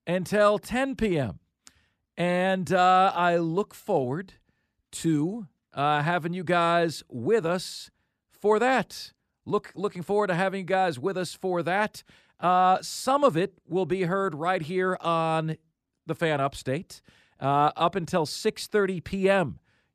until 10 p.m. And uh, I look forward to uh, having you guys with us for that. Look, looking forward to having you guys with us for that. Uh, some of it will be heard right here on the Fan Upstate uh, up until 6:30 p.m.